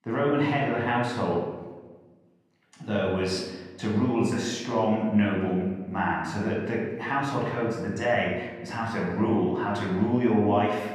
the roman head of the household though was to rule as a strong noble man so that the household codes of the day was how to rule how to rule your wife